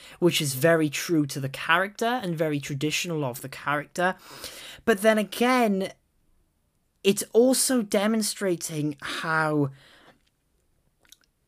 which is very true to the character and very traditional of the character. But then again, it's also demonstrating how